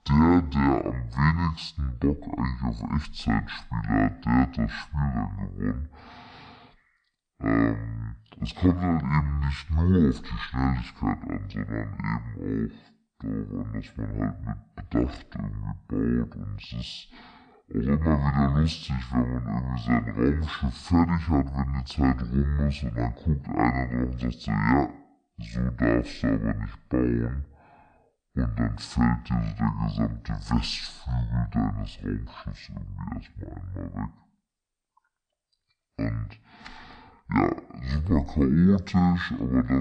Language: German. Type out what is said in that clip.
Der, der am wenigsten Bock eigentlich auf Echtzeitspieler hat, der hat das Spiel dann gewonnen. Ähm, es kommt halt eben nicht nur auf die Schnelligkeit an, sondern eben auch darauf an, dass man halt mit Bedacht irgendwie baut und es ist auch immer wieder lustig, wenn man irgendwie sein Raumschiff fertig hat, wenn die Zeit rum ist und dann guckt einer drauf und sagt so, ja, so darfst du aber nicht bauen und dann fällt dir so der gesamte Westflügel deines Raumschiffs irgendwie erstmal einmal weg und ja, super chaotisch, aber